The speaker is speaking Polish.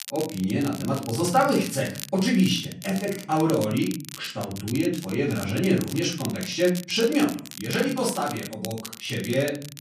opinię na temat pozostałych cech. Oczywiście efekt aureoli kształtuje twoje wrażenie również w kontekście przedmiotów. Jeżeli postawię obok siebie